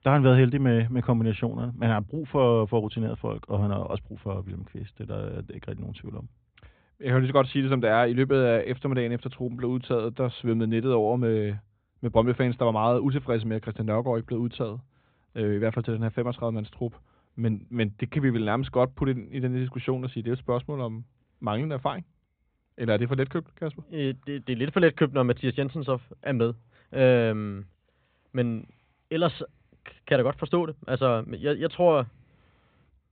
der har han været heldig med, med kombinationerne. Men han har brug for, for rutinerede folk, og han har også brug for William Kvist. Det der er der ikke rigtig nogen tvivl om. Jeg kan lige så godt sige det, som det er. I løbet af eftermiddagen, efter truppen blev udtaget, der svømmede nettet over med, med bombefans, der var meget utilfredse med, at Christian Nørgaard ikke blev udtaget. Uh, I hvert fald til den her 35 mands trup. Men, men det kan vi vel nærmest godt putte ind i den her diskussion og sige, det er et spørgsmål om manglende erfaring. Eller er det for let købt, Kasper? Det, det er lidt for let købt, når Mathias Jensen så er med. Uh, men ellers kan jeg da godt forstå det. Altså, jeg, jeg tror...